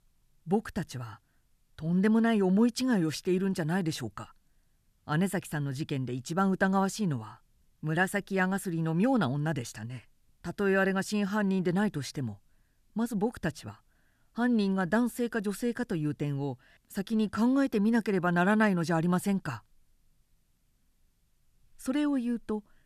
僕たちはとんでもない思い違いをしているんじゃないでしょうか姉崎さんの事件で一番疑わしいのは紫矢がすりの妙な女でしたねたとえあれが真犯人でないとしてもまず僕たちは犯人が男性か女性かという点を先に考えてみなければならないのじゃありませんかそれを言うと